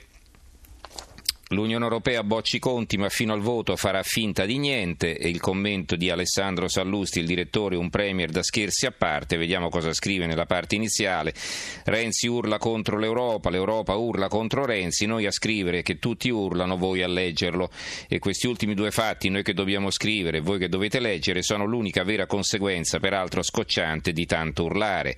L'Unione Europea bocci conti, ma fino al voto farà finta di niente e il commento di Alessandro Sallusti, il direttore un premier da scherzi a parte, vediamo cosa scrive nella parte iniziale. Renzi urla contro l'Europa, l'Europa urla contro Renzi, noi a scrivere che tutti urlano, voi a leggerlo e questi ultimi due fatti, noi che dobbiamo scrivere e voi che dovete leggere, sono l'unica vera conseguenza peraltro scocciante di tanto urlare.